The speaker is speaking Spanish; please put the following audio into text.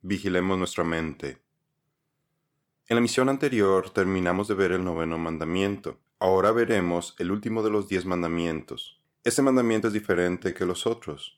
Vigilemos nuestra mente. En la misión anterior terminamos de ver el noveno mandamiento. Ahora veremos el último de los diez mandamientos. Este mandamiento es diferente que los otros,